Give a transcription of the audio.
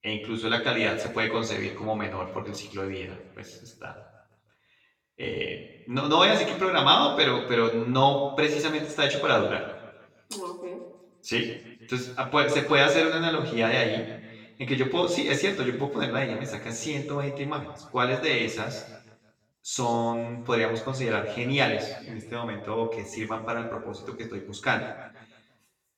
e incluso la calidad se puede concebir como menor porque el ciclo de vida pues está eh, no, no voy a decir que programado pero, pero no precisamente está hecho para durar ok sí entonces se puede hacer una analogía de ahí en que yo puedo sí, es cierto, yo puedo ponerla y ella me saca 120 imágenes ¿cuáles de esas son podríamos considerar geniales en este momento o que sirvan para el propósito que estoy buscando?